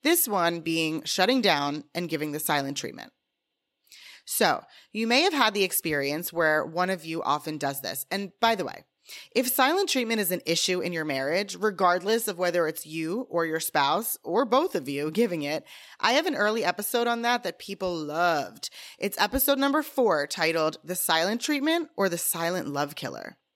This one being shutting down and giving the silent treatment. So you may have had the experience where one of you often does this. And by the way, if silent treatment is an issue in your marriage, regardless of whether it's you or your spouse or both of you giving it, I have an early episode on that that people loved. It's episode number four titled the silent treatment or the silent love killer.